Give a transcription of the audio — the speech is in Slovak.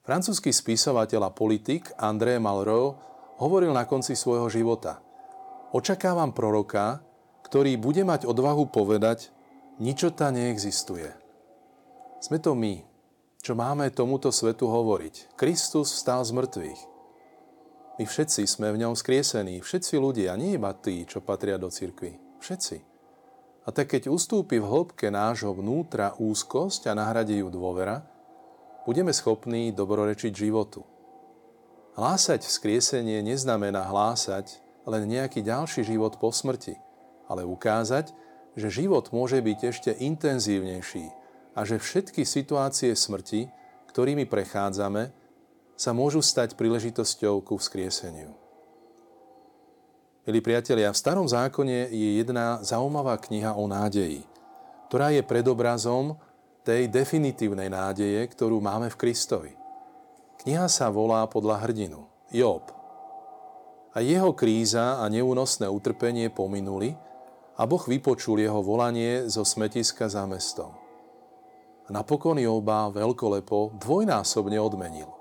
Francúzsky spisovateľ a politik André Malraux hovoril na konci svojho života. Očakávam proroka, ktorý bude mať odvahu povedať, ničota neexistuje. Sme to my, čo máme tomuto svetu hovoriť. Kristus vstal z mŕtvych. My všetci sme v ňom skriesení. Všetci ľudia, nie iba tí, čo patria do cirkvi. Všetci. A tak keď ustúpi v hĺbke nášho vnútra úzkosť a nahradí ju dôvera, budeme schopní dobrorečiť životu. Hlásať vzkriesenie neznamená hlásať len nejaký ďalší život po smrti, ale ukázať, že život môže byť ešte intenzívnejší a že všetky situácie smrti, ktorými prechádzame, sa môžu stať príležitosťou ku vzkrieseniu. Milí priatelia, v Starom zákone je jedna zaujímavá kniha o nádeji, ktorá je predobrazom tej definitívnej nádeje, ktorú máme v Kristovi. Kniha sa volá podľa hrdinu, Job. A jeho kríza a neúnosné utrpenie pominuli a Boh vypočul jeho volanie zo smetiska za mestom. A napokon Joba veľko dvojnásobne odmenil.